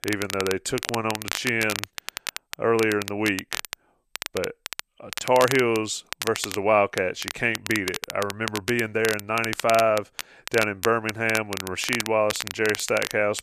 even though they took one on the chin earlier in the week. But a Tar Heels versus the Wildcats, you can't beat it. I remember being there in 95 down in Birmingham when Rashid Wallace and Jerry Stackhouse